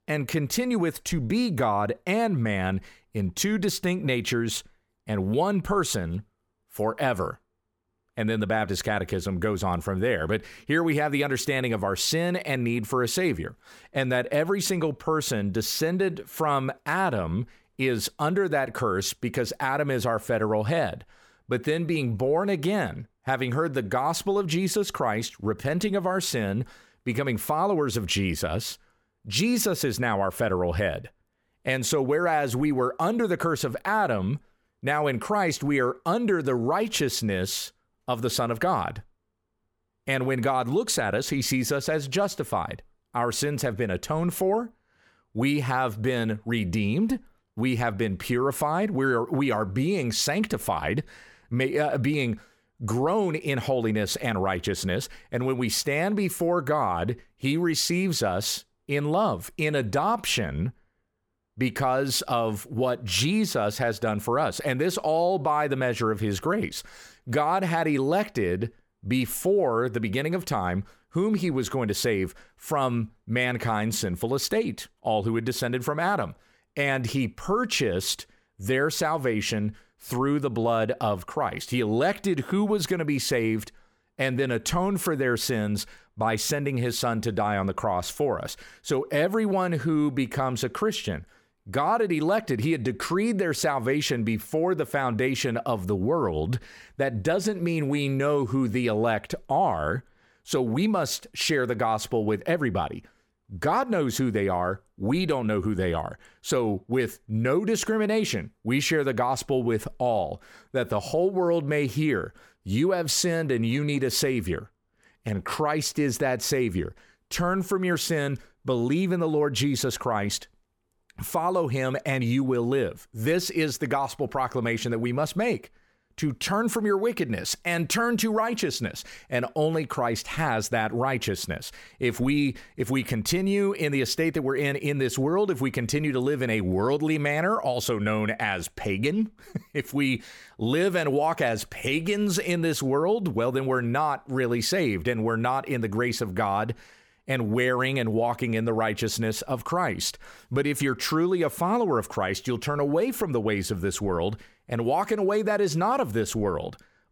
and continueth to be God and man in two distinct natures and one person forever and then the baptist catechism goes on from there but here we have the understanding of our sin and need for a savior and that every single person descended from adam is under that curse because adam is our federal head but then being born again having heard the gospel of jesus christ repenting of our sin becoming followers of jesus jesus is now our federal head and so whereas we were under the curse of adam now in christ we are under the righteousness of the son of god and when god looks at us he sees us as justified our sins have been atoned for we have been redeemed we have been purified we are we are being sanctified may, uh, being grown in holiness and righteousness and when we stand before god he receives us in love in adoption because of what Jesus has done for us and this all by the measure of his grace. God had elected before the beginning of time whom he was going to save from mankind's sinful estate, all who had descended from Adam, and he purchased their salvation through the blood of Christ. He elected who was going to be saved and then atoned for their sins by sending his son to die on the cross for us. So everyone who becomes a Christian God had elected, He had decreed their salvation before the foundation of the world. That doesn't mean we know who the elect are, so we must share the gospel with everybody. God knows who they are, we don't know who they are. So, with no discrimination, we share the gospel with all that the whole world may hear you have sinned and you need a savior, and Christ is that savior. Turn from your sin, believe in the Lord Jesus Christ follow him and you will live this is the gospel proclamation that we must make to turn from your wickedness and turn to righteousness and only Christ has that righteousness if we if we continue in the estate that we're in in this world if we continue to live in a worldly manner also known as pagan if we live and walk as pagans in this world well then we're not really saved and we're not in the grace of god and wearing and walking in the righteousness of Christ. But if you're truly a follower of Christ, you'll turn away from the ways of this world and walk in a way that is not of this world,